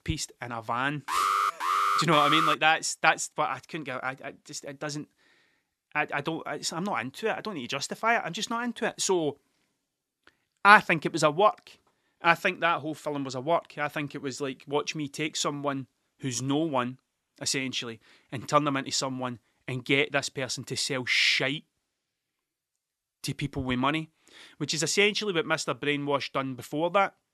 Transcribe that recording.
piece and a van. Do you know what I mean? Like that's that's what I couldn't get. I, I just it doesn't. I, I don't. I, I'm not into it. I don't need to justify it. I'm just not into it. So I think it was a work. I think that whole film was a work. I think it was like watch me take someone who's no one essentially and turn them into someone. And get this person to sell shit to people with money, which is essentially what Mister Brainwash done before that.